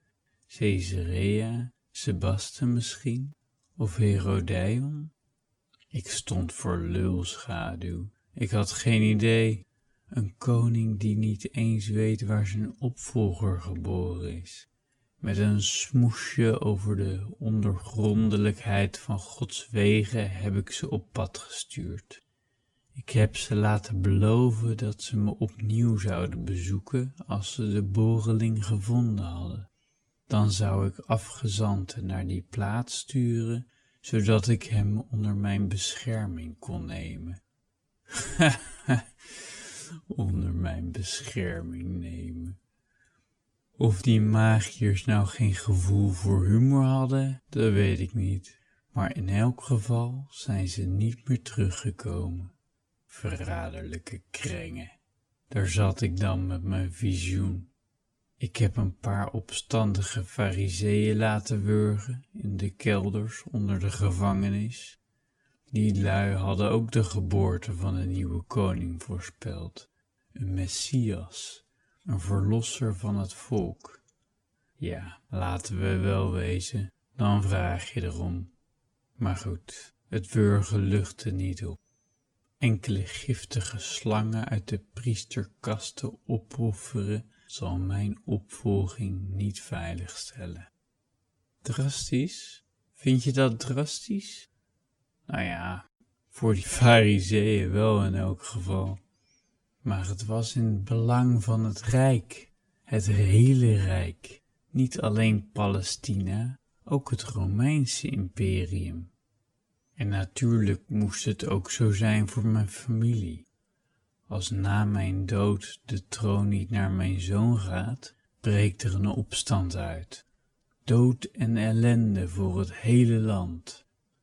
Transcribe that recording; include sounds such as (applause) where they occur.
Caesarea, Sebastian misschien? Of Herodijon. Ik stond voor lulschaduw. Ik had geen idee. Een koning die niet eens weet waar zijn opvolger geboren is. Met een smoesje over de ondergrondelijkheid van Gods wegen heb ik ze op pad gestuurd. Ik heb ze laten beloven dat ze me opnieuw zouden bezoeken als ze de borreling gevonden hadden. Dan zou ik afgezanten naar die plaats sturen, zodat ik hem onder mijn bescherming kon nemen. Haha, (laughs) onder mijn bescherming nemen. Of die magiërs nou geen gevoel voor humor hadden, dat weet ik niet. Maar in elk geval zijn ze niet meer teruggekomen. Verraderlijke krengen. Daar zat ik dan met mijn visioen. Ik heb een paar opstandige fariseeën laten wurgen in de kelders onder de gevangenis. Die lui hadden ook de geboorte van de nieuwe koning voorspeld. Een messias. Een verlosser van het volk. Ja, laten we wel wezen. Dan vraag je erom. Maar goed, het wurgen luchtte niet op. Enkele giftige slangen uit de priesterkasten opofferen zal mijn opvolging niet veiligstellen. Drastisch? Vind je dat drastisch? Nou ja, voor die Fariseeën wel in elk geval. Maar het was in het belang van het Rijk. Het hele Rijk. Niet alleen Palestina, ook het Romeinse imperium. En natuurlijk moest het ook zo zijn voor mijn familie. Als na mijn dood de troon niet naar mijn zoon gaat, breekt er een opstand uit. Dood en ellende voor het hele land.